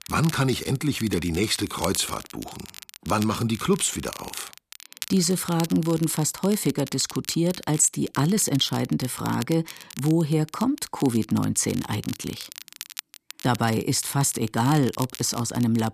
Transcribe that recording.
Wann kann ich endlich wieder die nächste Kreuzfahrt buchen? Wann machen die Clubs wieder auf? Diese Fragen wurden fast häufiger diskutiert als die alles entscheidende Frage, woher kommt Covid-19 eigentlich? Dabei ist fast egal, ob es aus einem